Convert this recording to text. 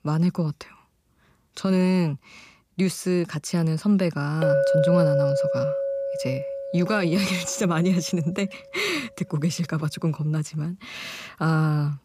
많을 것 같아요. 저는 뉴스 같이 하는 선배가 전종환 아나운서가 이제 육아 이야기를 진짜 많이 하시는데 듣고 계실까봐 조금 겁나지만